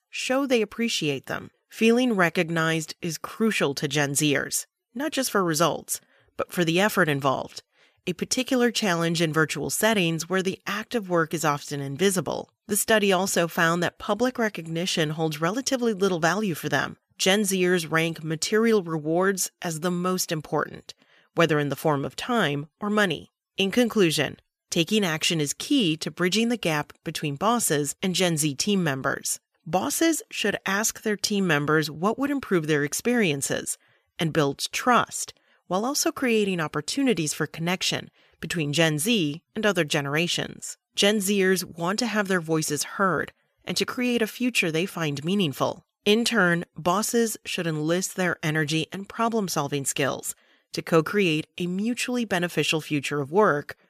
show they appreciate them. Feeling recognized is crucial to Gen Zers, not just for results, but for the effort involved, a particular challenge in virtual settings where the act of work is often invisible. The study also found that public recognition holds relatively little value for them. Gen Zers rank material rewards as the most important, whether in the form of time or money. In conclusion, taking action is key to bridging the gap between bosses and Gen Z team members. Bosses should ask their team members what would improve their experiences and build trust while also creating opportunities for connection between Gen Z and other generations. Gen Zers want to have their voices heard and to create a future they find meaningful. In turn, bosses should enlist their energy and problem solving skills to co create a mutually beneficial future of work